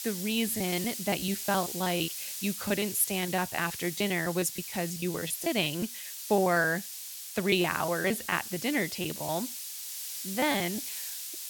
the reason that you felt like you couldn't stand up after dinner was because you were sitting for 3 hours at the dinner table, then